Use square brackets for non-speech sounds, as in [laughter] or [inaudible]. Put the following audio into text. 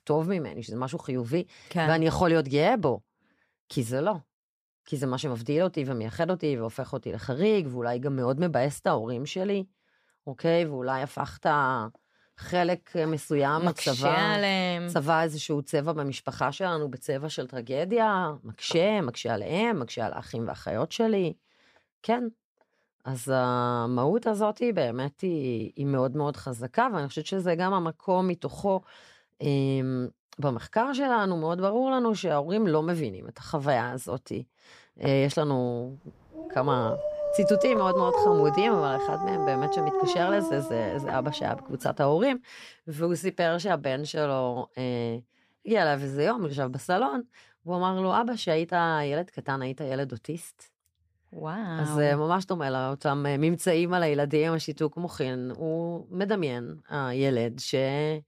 טוב ממני, שזה משהו חיובי, כן. ואני יכול להיות גאה בו. כי זה לא, כי זה מה שמבדיל אותי ומייחד אותי והופך אותי לחריג ואולי גם מאוד מבאס את ההורים שלי, אוקיי? ואולי הפכת חלק מסוים מצבה, איזשהו צבע במשפחה שלנו בצבע של טרגדיה, מקשה, מקשה עליהם, מקשה על האחים והאחיות שלי, כן. אז המהות הזאת באמת היא באמת היא מאוד מאוד חזקה ואני חושבת שזה גם המקום מתוכו. במחקר שלנו מאוד ברור לנו שההורים לא מבינים את החוויה הזאת. [אח] יש לנו כמה ציטוטים מאוד מאוד חמודים, אבל אחד מהם באמת שמתקשר לזה זה, זה, זה אבא שהיה בקבוצת ההורים, והוא סיפר שהבן שלו, הגיע אה, אליו איזה יום, הוא ישב בסלון, הוא אמר לו, אבא, שהיית ילד קטן היית ילד אוטיסט? וואו. אז זה ממש דומה לאותם ממצאים על הילדים השיתוק מוכין, הוא מדמיין הילד ש...